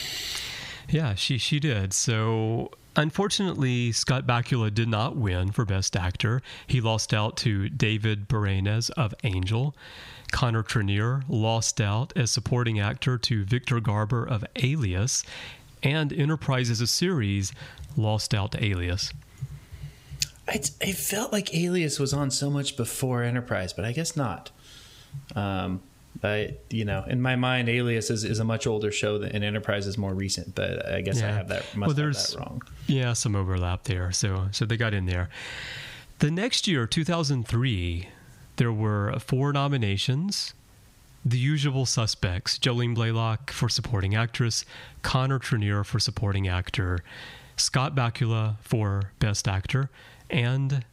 Yeah, she, she did. So unfortunately, Scott Bakula did not win for best actor. He lost out to David Baranez of Angel. Connor Trenier lost out as supporting actor to Victor Garber of Alias and Enterprise as a series lost out to Alias. I it felt like Alias was on so much before Enterprise, but I guess not. Um, I, you know, in my mind, Alias is, is a much older show than Enterprise is more recent, but I guess yeah. I have that must well. There's have that wrong. yeah some overlap there. So so they got in there. The next year, two thousand three, there were four nominations: the Usual Suspects, Jolene Blaylock for supporting actress, Connor trenier for supporting actor, Scott Bakula for best actor. And